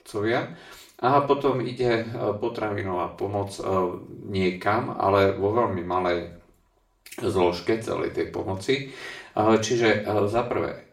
a potom ide potravinová pomoc niekam, ale vo veľmi malej zložke celej tej pomoci. Čiže za prvé